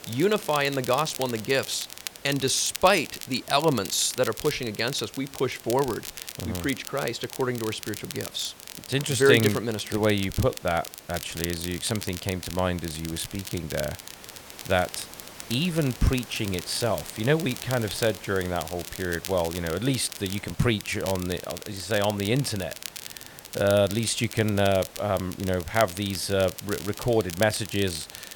unify in the gospel and the gifts and despite the elements that are pushing against us we push forward uh-huh. we preach christ according to our spiritual gifts it's interesting it's a very different ministry the way you put that actually is you, something came to mind as you were speaking there that even preaching itself you know we kind of said during that whole period well you know at least that you can preach on the as you say on the internet uh, at least you can, uh, um, you know, have these uh, r- recorded messages